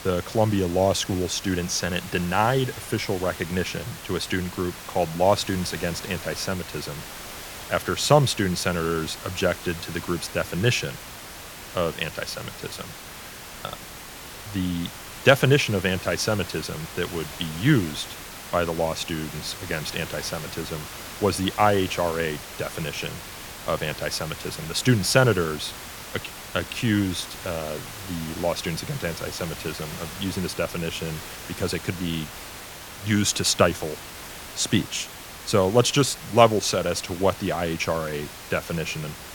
the Columbia Law School Student Senate denied official recognition to a student group called Law Students Against Antisemitism after some student senators objected to the group's definition of antisemitism. Uh, the definition of antisemitism that would be used by the law students against anti-Semitism was the IHRA definition of antisemitism. The student senators accused Accused uh, the law students against anti-Semitism of using this definition because it could be used to stifle speech. So let's just level set as to what the IHRA definition and